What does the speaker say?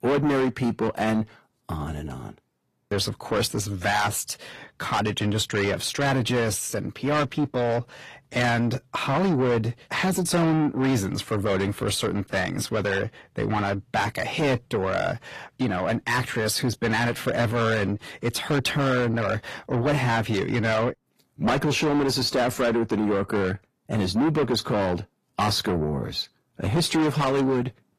Ordinary People, and on and on. There's, of course, this vast cottage industry of strategists and PR people. And Hollywood has its own reasons for voting for certain things, whether they want to back a hit or, a, you know, an actress who's been at it forever and it's her turn or, or what have you, you know. Michael Schulman is a staff writer at The New Yorker, and his new book is called Oscar Wars, a history of Hollywood